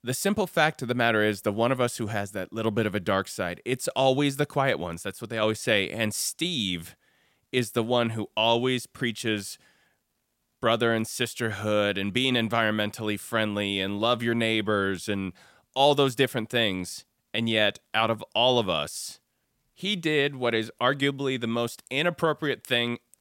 the simple fact of the matter is the one of us who has that little bit of a dark side it's always the quiet ones that's what they always say and steve is the one who always preaches Brother and sisterhood, and being environmentally friendly, and love your neighbors, and all those different things. And yet, out of all of us, he did what is arguably the most inappropriate thing